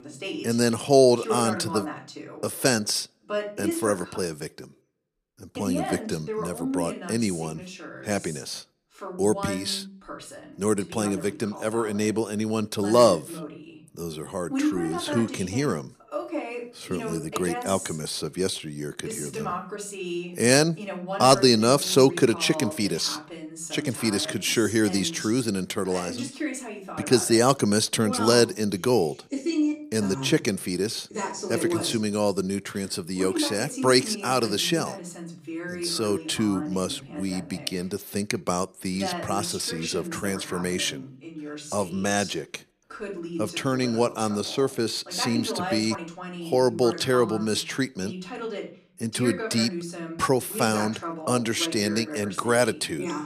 and then hold on to the offense and forever play a victim. And playing a victim never brought anyone happiness or peace, nor did playing a victim ever enable anyone to love. Those are hard truths. Who can hear them? certainly the great alchemists of yesteryear could hear them and oddly enough so could a chicken fetus a chicken fetus could sure hear these truths and internalize them because the alchemist turns lead into gold and the chicken fetus after consuming all the nutrients of the yolk sac breaks out of the shell. and so too must we begin to think about these processes of transformation of magic of turning what on the surface seems to be horrible, terrible mistreatment into a deep, profound understanding and gratitude